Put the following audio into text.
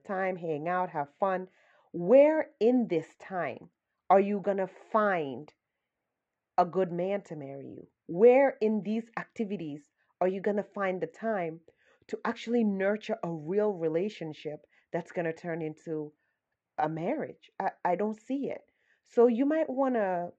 time hang out have fun where in this time are you gonna find a good man to marry you? Where in these activities are you gonna find the time to actually nurture a real relationship that's gonna turn into a marriage? I, I don't see it. So you might wanna